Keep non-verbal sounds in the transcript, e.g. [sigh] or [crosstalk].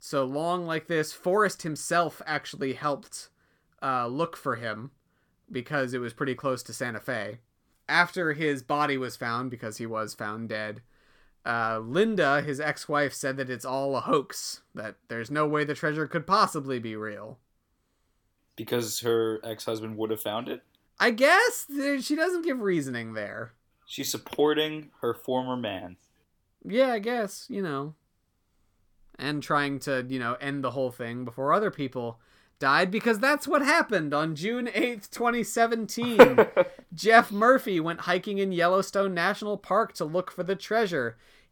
so long like this. Forrest himself actually helped. Uh, look for him because it was pretty close to Santa Fe. After his body was found, because he was found dead, uh, Linda, his ex wife, said that it's all a hoax, that there's no way the treasure could possibly be real. Because her ex husband would have found it? I guess she doesn't give reasoning there. She's supporting her former man. Yeah, I guess, you know. And trying to, you know, end the whole thing before other people. Died because that's what happened on june eighth, twenty seventeen. [laughs] Jeff Murphy went hiking in Yellowstone National Park to look for the treasure.